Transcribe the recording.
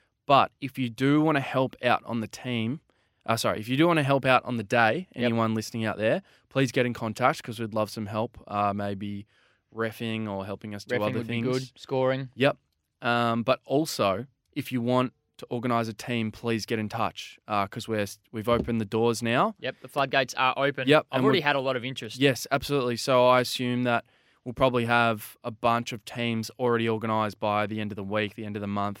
But if you do want to help out on the team, uh sorry, if you do want to help out on the day, anyone yep. listening out there, please get in contact because we'd love some help. Uh maybe refing or helping us do reffing other would things. Be good. Scoring. Yep. Um but also if you want to organise a team, please get in touch because uh, we've we've opened the doors now. Yep, the floodgates are open. Yep, I've already had a lot of interest. Yes, absolutely. So I assume that we'll probably have a bunch of teams already organised by the end of the week, the end of the